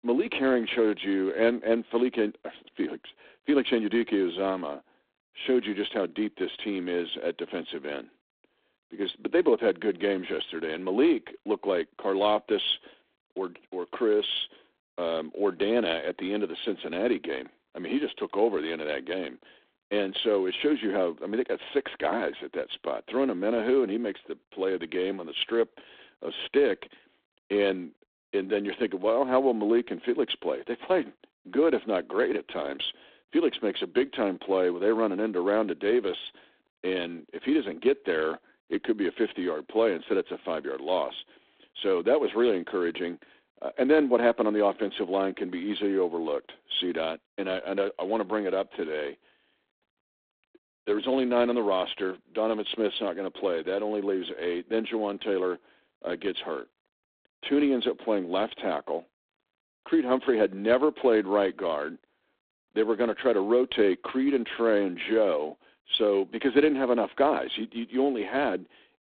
Malik Herring showed you, and and Felike, Felix Felix and Uzama showed you just how deep this team is at defensive end. Because, but they both had good games yesterday, and Malik looked like Karloftis or or Chris um, or Dana at the end of the Cincinnati game. I mean, he just took over at the end of that game. And so it shows you how, I mean, they got six guys at that spot. Throwing a Menahu, and he makes the play of the game on the strip of stick. And and then you're thinking, well, how will Malik and Felix play? They played good, if not great, at times. Felix makes a big time play where well, they run an end around to Davis. And if he doesn't get there, it could be a 50 yard play. Instead, it's a five yard loss. So that was really encouraging. Uh, and then what happened on the offensive line can be easily overlooked, C that? And I, and I, I want to bring it up today. There was only nine on the roster. Donovan Smith's not going to play. That only leaves eight. Then Jawan Taylor uh, gets hurt. Tooney ends up playing left tackle. Creed Humphrey had never played right guard. They were going to try to rotate Creed and Trey and Joe So because they didn't have enough guys. You, you, you only had